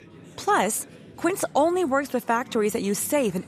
Plus, Quince only works with factories that use safe and